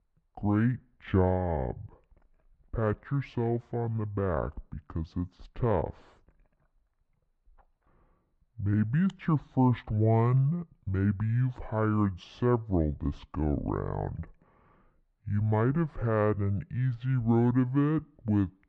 Great job. Pat yourself on the back because it's tough. Maybe it's your first one. Maybe you've hired several this go round. You might have had an easy road of it with